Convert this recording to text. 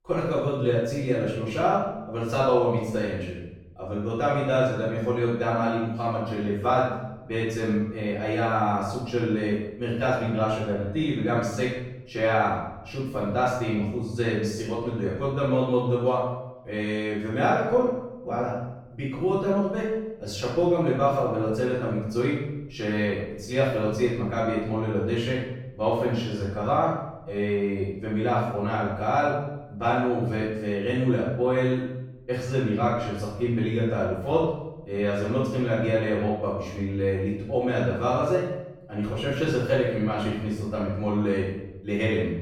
כל הכבוד לאצילי על השלושה, אבל סבא הוא המצטיין שלי. אבל באותה מידה זה גם יכול להיות גם עלי מוחמד שלבד, של בעצם אה, היה סוג של מרכז מגרש הגנתי, וגם סק שהיה פשוט פנטסטי, עם אחוז מסירות מדויקות גם מאוד מאוד גבוה. ומעל הכל, וואלה, ביקרו אותם הרבה. אז שאפו גם לבכר ולצוות המקצועי שהצליח להוציא את מכבי אתמול אל הדשא באופן שזה קרה. ומילה אחרונה על הקהל, באנו ו- והראינו להפועל איך זה נראה כשמשחקים בליגת האלופות, אז הם לא צריכים להגיע לאירופה בשביל לטעום מהדבר הזה. אני חושב שזה חלק ממה שהכניס אותם אתמול להלם.